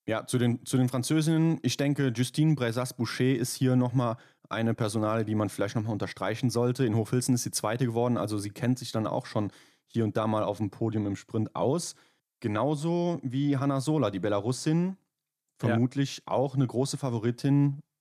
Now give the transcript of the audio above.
Ja, zu den, zu den Französinnen. Ich denke, Justine Bresas-Boucher ist hier nochmal. Eine Personale, die man vielleicht noch mal unterstreichen sollte. In Hochfilzen ist sie zweite geworden. Also sie kennt sich dann auch schon hier und da mal auf dem Podium im Sprint aus. Genauso wie Hanna Sola, die Belarusin, vermutlich ja. auch eine große Favoritin.